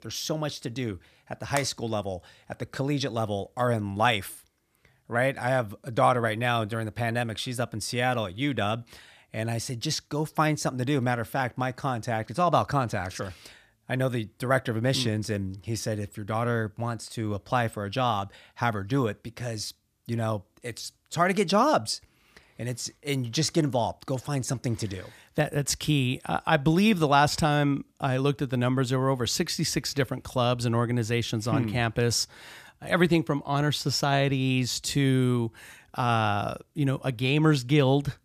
There's so much to do at the high school level, at the collegiate level, or in life, right? I have a daughter right now during the pandemic, she's up in Seattle at UW and i said just go find something to do matter of fact my contact it's all about contact sure i know the director of admissions mm. and he said if your daughter wants to apply for a job have her do it because you know it's, it's hard to get jobs and it's and you just get involved go find something to do that, that's key i believe the last time i looked at the numbers there were over 66 different clubs and organizations on hmm. campus everything from honor societies to uh, you know a gamers guild